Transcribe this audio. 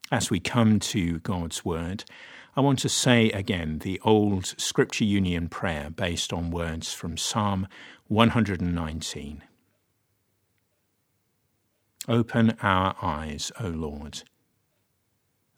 As we come to God's Word, I want to say again the old Scripture Union prayer based on words from Psalm 119. Open our eyes, O Lord,